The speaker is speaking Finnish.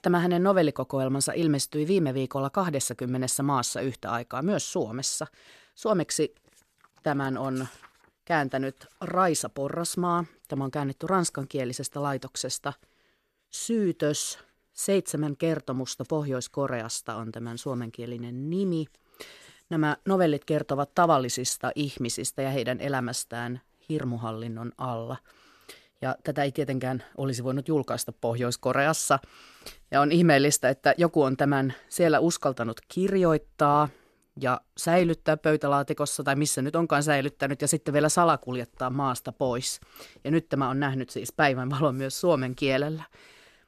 tämä hänen novellikokoelmansa ilmestyi viime viikolla 20 maassa yhtä aikaa, myös Suomessa. Suomeksi tämän on kääntänyt Raisa Porrasmaa. Tämä on käännetty ranskankielisestä laitoksesta. Syytös, seitsemän kertomusta Pohjois-Koreasta on tämän suomenkielinen nimi. Nämä novellit kertovat tavallisista ihmisistä ja heidän elämästään hirmuhallinnon alla. Ja tätä ei tietenkään olisi voinut julkaista Pohjois-Koreassa. Ja on ihmeellistä, että joku on tämän siellä uskaltanut kirjoittaa. Ja säilyttää pöytälaatikossa tai missä nyt onkaan säilyttänyt ja sitten vielä salakuljettaa maasta pois. Ja nyt tämä on nähnyt siis päivänvalon myös suomen kielellä.